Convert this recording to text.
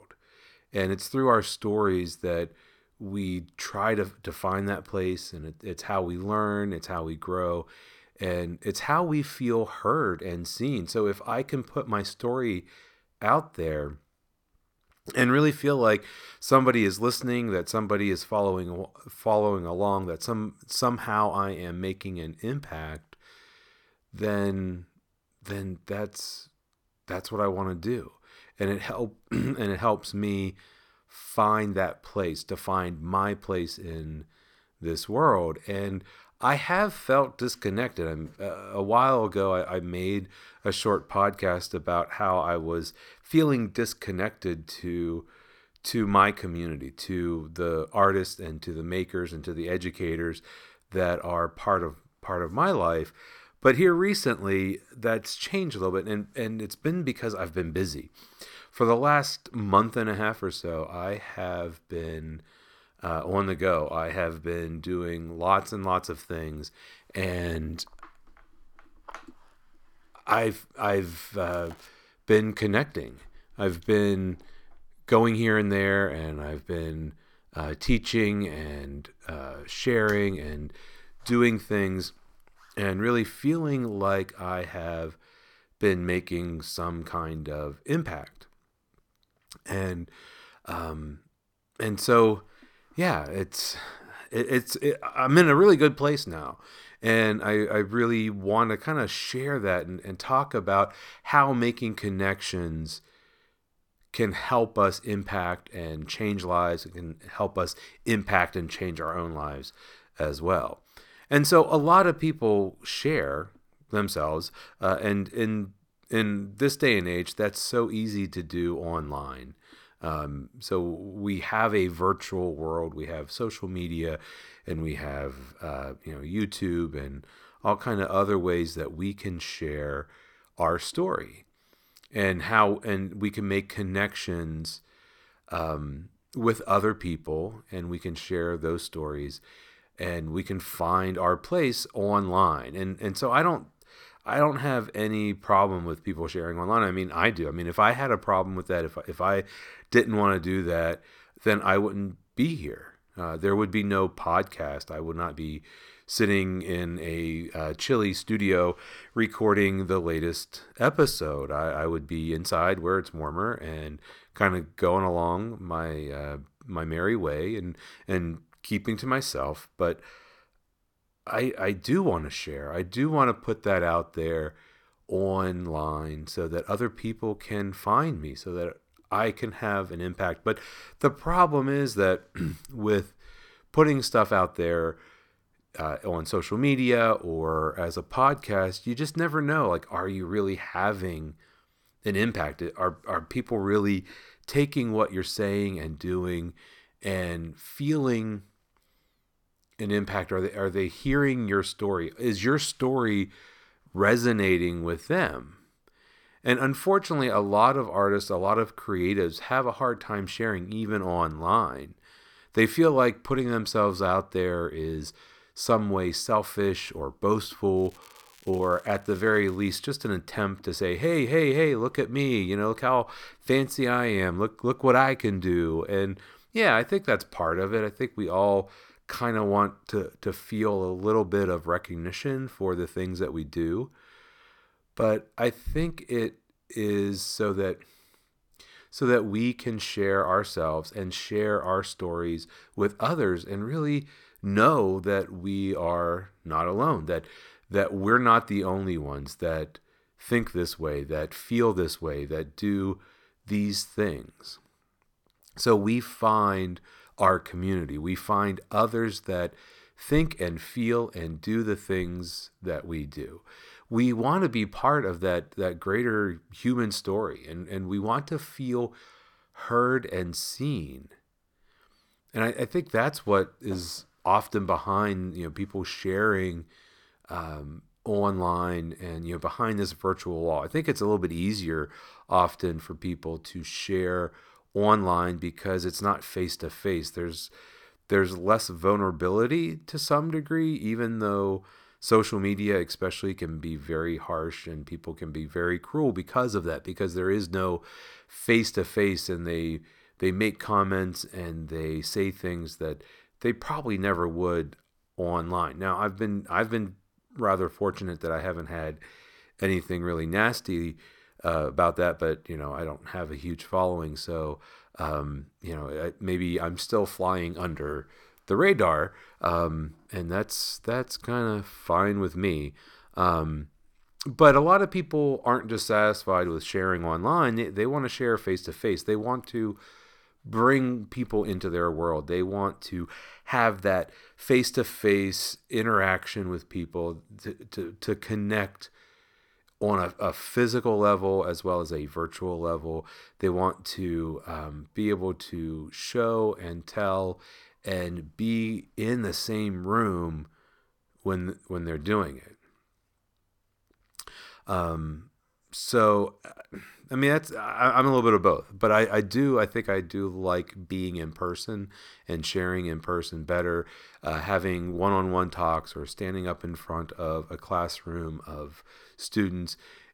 and it's through our stories that we try to, to find that place. And it, it's how we learn. It's how we grow. And it's how we feel heard and seen. So if I can put my story out there and really feel like somebody is listening, that somebody is following, following along, that some, somehow I am making an impact, then, then that's, that's what I want to do. And it help, and it helps me find that place, to find my place in this world. And I have felt disconnected. I'm, a, a while ago, I, I made a short podcast about how I was feeling disconnected to, to my community, to the artists and to the makers and to the educators that are part of, part of my life. But here recently, that's changed a little bit. And, and it's been because I've been busy. For the last month and a half or so, I have been uh, on the go. I have been doing lots and lots of things. And I've, I've uh, been connecting. I've been going here and there, and I've been uh, teaching and uh, sharing and doing things. And really feeling like I have been making some kind of impact, and um, and so yeah, it's it, it's it, I'm in a really good place now, and I, I really want to kind of share that and, and talk about how making connections can help us impact and change lives, and can help us impact and change our own lives as well. And so, a lot of people share themselves, uh, and in in this day and age, that's so easy to do online. Um, so we have a virtual world, we have social media, and we have uh, you know YouTube and all kind of other ways that we can share our story and how and we can make connections um, with other people, and we can share those stories. And we can find our place online, and and so I don't, I don't have any problem with people sharing online. I mean, I do. I mean, if I had a problem with that, if, if I didn't want to do that, then I wouldn't be here. Uh, there would be no podcast. I would not be sitting in a uh, chilly studio recording the latest episode. I, I would be inside where it's warmer and kind of going along my uh, my merry way, and and keeping to myself but I I do want to share. I do want to put that out there online so that other people can find me so that I can have an impact. but the problem is that with putting stuff out there uh, on social media or as a podcast, you just never know like are you really having an impact are, are people really taking what you're saying and doing and feeling, an impact are they are they hearing your story? is your story resonating with them? And unfortunately a lot of artists, a lot of creatives have a hard time sharing even online. They feel like putting themselves out there is some way selfish or boastful or at the very least just an attempt to say, hey hey hey, look at me you know look how fancy I am look look what I can do and yeah I think that's part of it. I think we all, kind of want to, to feel a little bit of recognition for the things that we do but i think it is so that so that we can share ourselves and share our stories with others and really know that we are not alone that that we're not the only ones that think this way that feel this way that do these things so we find our community. We find others that think and feel and do the things that we do. We want to be part of that that greater human story and, and we want to feel heard and seen. And I, I think that's what is often behind, you know, people sharing um, online and, you know, behind this virtual wall. I think it's a little bit easier often for people to share online because it's not face to face there's there's less vulnerability to some degree even though social media especially can be very harsh and people can be very cruel because of that because there is no face to face and they they make comments and they say things that they probably never would online now i've been i've been rather fortunate that i haven't had anything really nasty uh, about that, but you know, I don't have a huge following, so um, you know, I, maybe I'm still flying under the radar, um, and that's that's kind of fine with me. Um, but a lot of people aren't dissatisfied with sharing online, they, they want to share face to face, they want to bring people into their world, they want to have that face to face interaction with people to, to, to connect. On a, a physical level as well as a virtual level, they want to um, be able to show and tell, and be in the same room when when they're doing it. Um, so, I mean, that's I, I'm a little bit of both, but I, I do I think I do like being in person and sharing in person better, uh, having one-on-one talks or standing up in front of a classroom of students